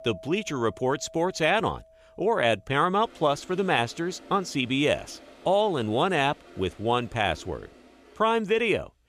the Bleacher Report Sports add-on. Or add Paramount Plus for the Masters on CBS. All in one app with one password. Prime Video.